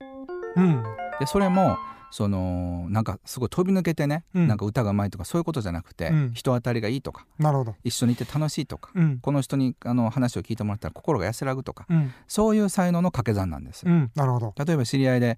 、うん、でそれもそのなんかすごい飛び抜けてね、うん、なんか歌がうまいとかそういうことじゃなくて、うん、人当たりがいいとかなるほど一緒にいて楽しいとか、うん、この人にあの話を聞いてもらったら心が安らぐとか、うん、そういう才能の掛け算なんです、うん、なるほど。例えば知り合いで